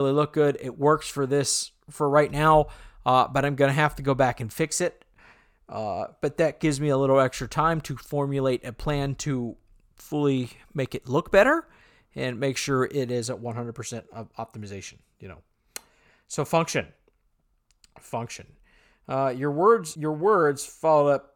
look good. It works for this for right now, uh, but I'm going to have to go back and fix it. Uh, but that gives me a little extra time to formulate a plan to fully make it look better. And make sure it is at one hundred percent of optimization. You know, so function, function. Uh, your words, your words followed up